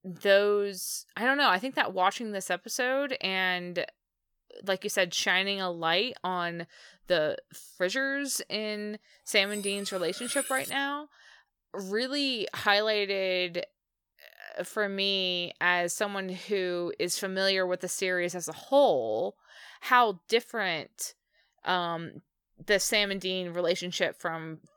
those i don't know i think that watching this episode and like you said, shining a light on the frigors in Sam and Dean's relationship right now really highlighted for me, as someone who is familiar with the series as a whole, how different um, the Sam and Dean relationship from